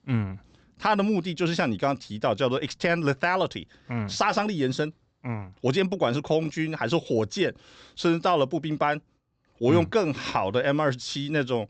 ，他的目的就是像你刚刚提到，叫做 extend lethality，嗯，杀伤力延伸，嗯，我今天不管是空军还是火箭，甚至到了步兵班，我用更好的 M 二十七那种